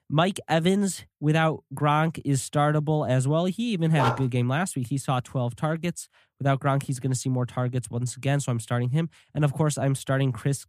Mike Evans without Gronk is startable as well. He even had a good game last week. He saw 12 targets. Without Gronk he's going to see more targets once again, so I'm starting him. And of course, I'm starting Chris